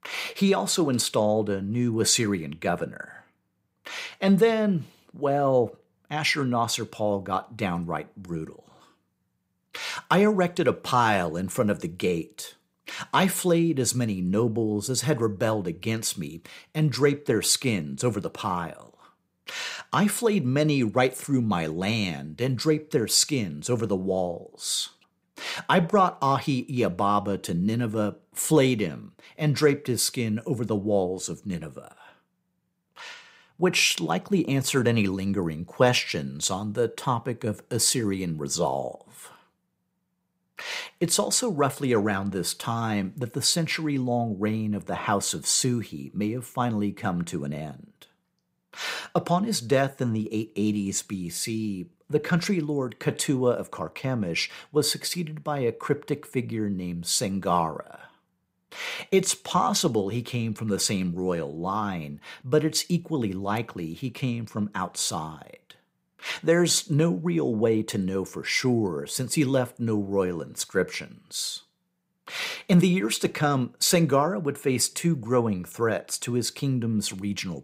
He also installed a new Assyrian governor. And then, well, Ashur Nasserpal got downright brutal. I erected a pile in front of the gate, I flayed as many nobles as had rebelled against me, and draped their skins over the pile. I flayed many right through my land and draped their skins over the walls. I brought Ahi Iyababa to Nineveh, flayed him, and draped his skin over the walls of Nineveh, which likely answered any lingering questions on the topic of Assyrian resolve. It's also roughly around this time that the century-long reign of the House of Suhi may have finally come to an end. Upon his death in the 880s BC, the country lord Katua of Karkamish was succeeded by a cryptic figure named Sengara. It's possible he came from the same royal line, but it's equally likely he came from outside. There's no real way to know for sure since he left no royal inscriptions. In the years to come, Sangara would face two growing threats to his kingdom's regional